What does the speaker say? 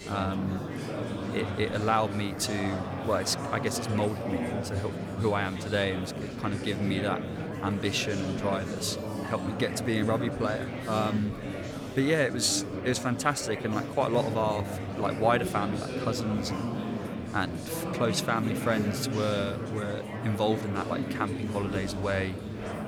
Um, it, it allowed me to well it's I guess it's molded me into who I am today and it's kind of given me that ambition and drive that's helped me get to be a rugby player. Yeah. Um, but yeah, it was it was fantastic and like quite a lot of our f- like wider family like cousins and and f- close family friends were were involved in that like camping holidays away,